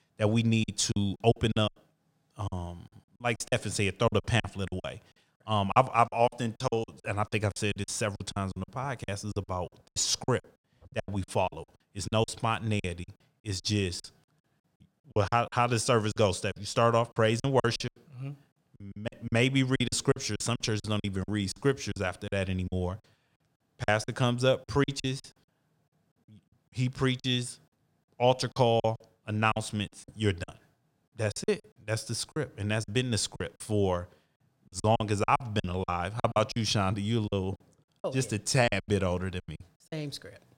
that we need to open up, um, like Stephan said, throw the pamphlet away. Um, I've, I've often told, and I think I've said this several times on the podcast, is about this script that we follow. It's no spontaneity, it's just, well, how, how does service go, Steph? You start off praise and worship, mm-hmm. may, maybe read a scripture. Some churches don't even read scriptures after that anymore. Pastor comes up, preaches. He preaches, altar call announcements. You're done. That's it. That's the script, and that's been the script for as long as I've been alive. How about you, Shonda? You're a little oh, just yeah. a tad bit older than me. Same script.